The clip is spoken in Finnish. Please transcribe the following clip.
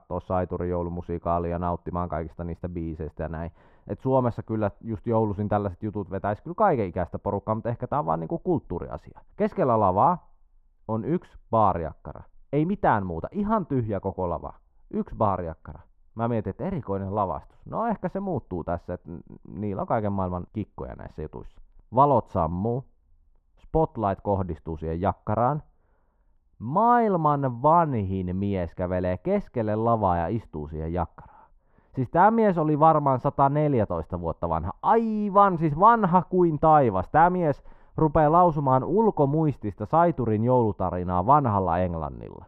saituri ja nauttimaan kaikista niistä biiseistä ja näin. Et Suomessa kyllä just joulusin tällaiset jutut vetäisi kyllä kaiken ikäistä porukkaa, mutta ehkä tämä on vaan niinku kulttuuriasia. Keskellä lavaa on yksi baariakkara. Ei mitään muuta, ihan tyhjä koko lava. Yksi baariakkara. Mä mietin, että erikoinen lavastus. No ehkä se muuttuu tässä, että niillä on kaiken maailman kikkoja näissä jutuissa. Valot sammuu. Spotlight kohdistuu siihen jakkaraan. Maailman vanhin mies kävelee keskelle lavaa ja istuu siihen jakkaraan. Siis tämä mies oli varmaan 114 vuotta vanha. Aivan, siis vanha kuin taivas. Tämä mies rupeaa lausumaan ulkomuistista Saiturin joulutarinaa vanhalla Englannilla.